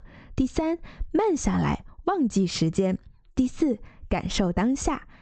；第三，慢下来，忘记时间；第四，感受当下